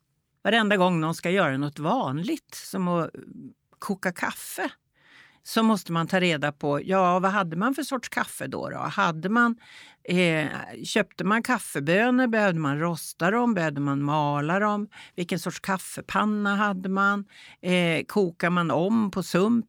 varenda gång någon ska göra något vanligt, som att koka kaffe, så måste man ta reda på, ja vad hade man för sorts kaffe då? då? Hade man, eh, köpte man kaffebönor, behövde man rosta dem, behövde man mala dem? Vilken sorts kaffepanna hade man? Eh, Kokar man om på